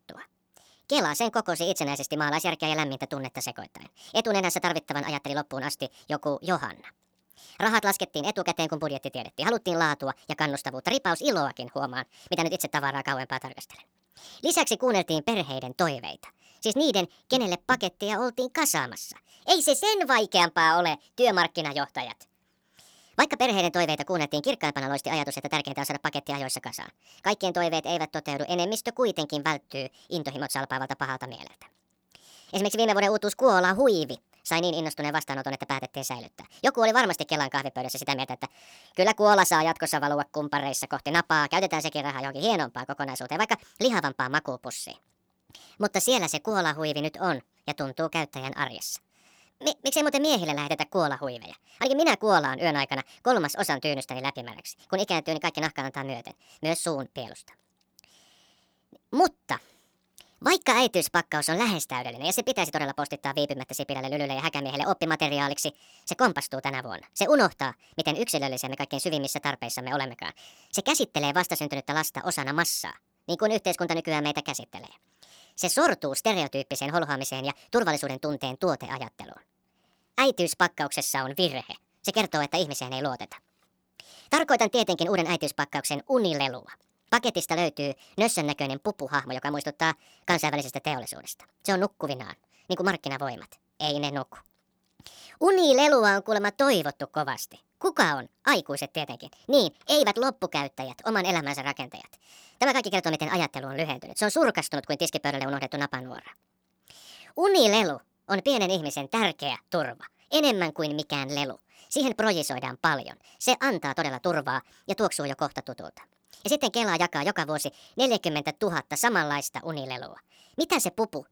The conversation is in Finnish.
Kela sen kokosi itsenäisesti maalaisjärkeä ja lämmintä tunnetta sekoittain. Etunenässä tarvittavan ajatteli loppuun asti joku Johanna. Rahat laskettiin etukäteen, kun budjetti tiedettiin. Haluttiin laatua ja kannustavuutta, ripaus iloakin huomaan, mitä nyt itse tavaraa kauempaa tarkastelen. Lisäksi kuunneltiin perheiden toiveita, siis niiden, kenelle pakettia oltiin kasaamassa. Ei se sen vaikeampaa ole, työmarkkinajohtajat. Vaikka perheiden toiveita kuunneltiin, kirkkaimpana loisti ajatus, että tärkeintä on saada paketti ajoissa kasaan. Kaikkien toiveet eivät toteudu, enemmistö kuitenkin välttyy intohimot salpaavalta pahalta mieleltä. Esimerkiksi viime vuoden uutuus Kuola huivi sai niin innostuneen vastaanoton, että päätettiin säilyttää. Joku oli varmasti Kelan kahvipöydässä sitä mieltä, että kyllä Kuola saa jatkossa valua kumpareissa kohti napaa. Käytetään sekin rahaa johonkin hienompaan kokonaisuuteen, vaikka lihavampaan makuupussiin. Mutta siellä se Kuola huivi nyt on ja tuntuu käyttäjän arjessa. Miksi miksei muuten miehille lähetetä kuolahuiveja? Ainakin minä kuolaan yön aikana kolmas osan tyynystäni läpimäräksi, kun ikääntyy, niin kaikki nahka antaa myöten, myös suun pielusta. Mutta vaikka äityspakkaus on lähestäydellinen ja se pitäisi todella postittaa viipymättä sipilälle, lylylle ja häkämiehelle oppimateriaaliksi, se kompastuu tänä vuonna. Se unohtaa, miten yksilöllisiä me kaikkein syvimmissä tarpeissamme olemmekaan. Se käsittelee vastasyntynyttä lasta osana massaa, niin kuin yhteiskunta nykyään meitä käsittelee. Se sortuu stereotyyppiseen holhaamiseen ja turvallisuuden tunteen tuoteajatteluun. Äitiyspakkauksessa on virhe, se kertoo, että ihmiseen ei luoteta. Tarkoitan tietenkin uuden äityyspakkauksen unilelua. Paketista löytyy nössön näköinen pupuhahmo, joka muistuttaa kansainvälisestä teollisuudesta. Se on nukkuvinaan, niin kuin markkinavoimat. Ei ne nuku. Unilelua on kuulemma toivottu kovasti. Kuka on? Aikuiset tietenkin. Niin, eivät loppukäyttäjät, oman elämänsä rakentajat. Tämä kaikki kertoo, miten ajattelu on lyhentynyt. Se on surkastunut kuin tiskipöydälle unohdettu napanuora. Unilelu on pienen ihmisen tärkeä turva, enemmän kuin mikään lelu. Siihen projisoidaan paljon. Se antaa todella turvaa ja tuoksuu jo kohta tutulta. Ja sitten Kelaa jakaa joka vuosi 40 000 samanlaista unilelua. Mitä se pupu